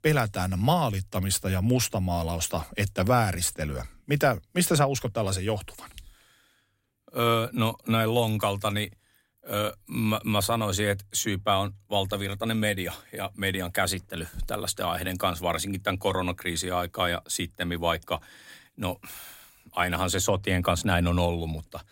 pelätään maalittamista ja mustamaalausta, että vääristelyä. Mitä, mistä sä uskot tällaisen johtuvan? Öö, no näin lonkalta, niin öö, mä, mä sanoisin, että syypä on valtavirtainen media ja median käsittely tällaisten aiheiden kanssa, varsinkin tämän koronakriisin aikaa ja sitten vaikka no ainahan se sotien kanssa näin on ollut, mutta,